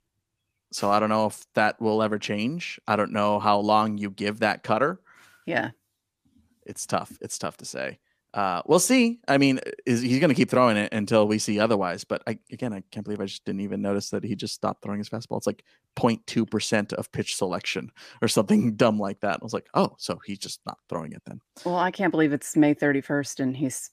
so i don't know if that will ever change i don't know how long you give that cutter yeah it's tough it's tough to say uh we'll see i mean is he's gonna keep throwing it until we see otherwise but I, again i can't believe i just didn't even notice that he just stopped throwing his fastball it's like 0.2% of pitch selection or something dumb like that i was like oh so he's just not throwing it then well i can't believe it's may 31st and he's